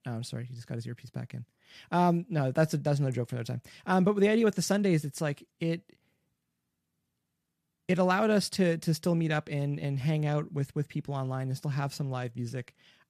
no, i'm sorry he just got his earpiece back in um, no that's, a, that's another joke for another time um, but the idea with the sundays it's like it it allowed us to to still meet up and, and hang out with with people online and still have some live music